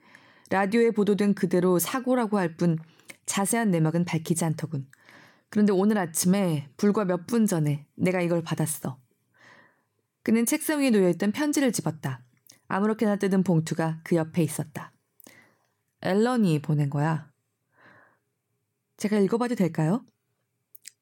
라디오에 보도된 그대로 사고라고 할 뿐, 자세한 내막은 밝히지 않더군. 그런데 오늘 아침에, 불과 몇분 전에, 내가 이걸 받았어. 그는 책상 위에 놓여있던 편지를 집었다. 아무렇게나 뜯은 봉투가 그 옆에 있었다. 앨런이 보낸 거야. 제가 읽어봐도 될까요?